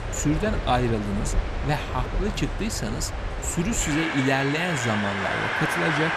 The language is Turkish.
sürüden ayrıldınız ve haklı çıktıysanız sürü size ilerleyen zamanlarda katılacak